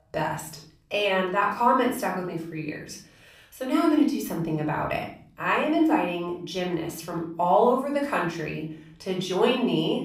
best. And that comment stuck with me for years. So now I'm going to do something about it. I am inviting gymnasts from all over the country to join me